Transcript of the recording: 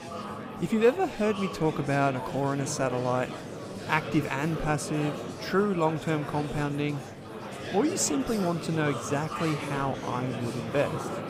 If you've ever heard me talk about a core and a satellite, active and passive, true long term compounding, or you simply want to know exactly how I would invest,